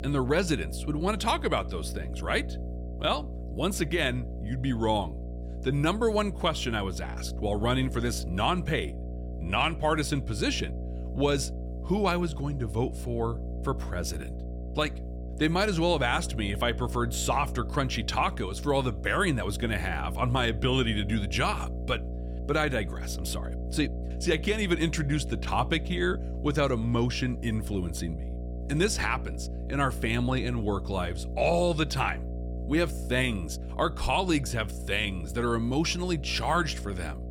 and the residents would want to talk about those things, right? Well, once again, you'd be wrong. The number one question I was asked while running for this non paid, non partisan position was who I was going to vote for for president. Like, they might as well have asked me if I preferred soft or crunchy tacos for all the bearing that was going to have on my ability to do the job. But, but I digress. I'm sorry. See, see, I can't even introduce the topic here without emotion influencing me and this happens in our family and work lives all the time. We have things, our colleagues have things that are emotionally charged for them.